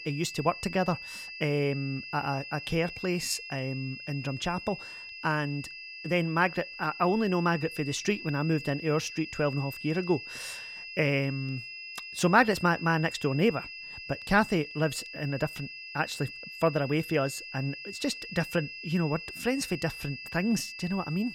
uh, used to work together um, at a, a care place um, in Drumchapel. And then Margaret... I only know Margaret for the street when I moved in our street 12 and a half years ago. Um, so, Margaret's my, my next-door neighbour. But Kathy lives in a different... Actually, further away from us. And it's just different... You know, we're friends for different things. Do you know what I mean?